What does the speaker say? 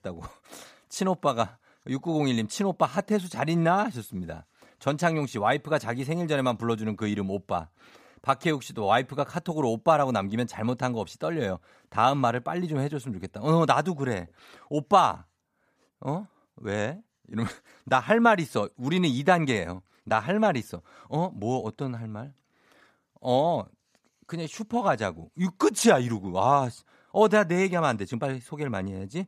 친오빠가, 6901님, 친오빠, 하태수잘 있나? 하셨습니다. 전창용 씨, 와이프가 자기 생일 전에만 불러주는 그 이름 오빠. 박혜욱 씨도 와이프가 카톡으로 오빠라고 남기면 잘못한 거 없이 떨려요. 다음 말을 빨리 좀 해줬으면 좋겠다. 어, 나도 그래. 오빠. 어? 왜? 이러면 나할말 있어. 우리는 2단계예요. 나할말 있어. 어? 뭐 어떤 할 말? 어. 그냥 슈퍼 가자고. 이 끝이야, 이러고. 아, 어, 가내 얘기하면 안 돼. 지금 빨리 소개를 많이 해야지.